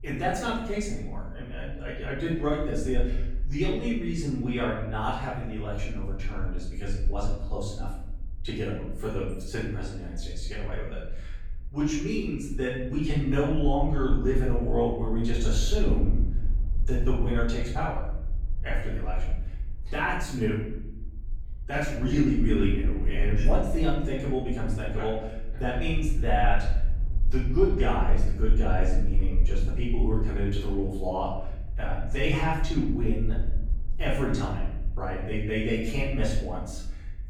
and that's not the case anymore. I mean, I, I, I did write this. The, uh, the only reason we are not having the election overturned is because it wasn't close enough to get a, for the sitting president of the United States to get away with it. Which means that we can no longer live in a world where we just assume that the winner takes power after the election. That's new. That's really, really new. And once the unthinkable yeah. becomes thinkable, that means that the good guys, the good guys meaning just the people who are committed to the rule of law, uh, they have to win every time, right? They, they, they can't miss once.